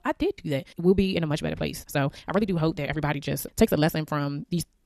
i did do that we'll be in a much better place so i really do hope that everybody just takes a lesson from these